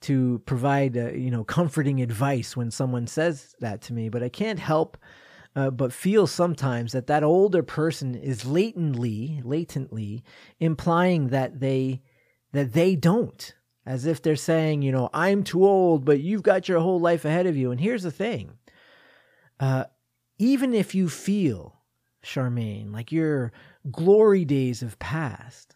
to provide a, you know, comforting advice when someone says that to me. But I can't help uh, but feel sometimes that that older person is latently latently implying that they that they don't, as if they're saying you know I'm too old, but you've got your whole life ahead of you. And here's the thing, uh, even if you feel Charmaine like your glory days have passed.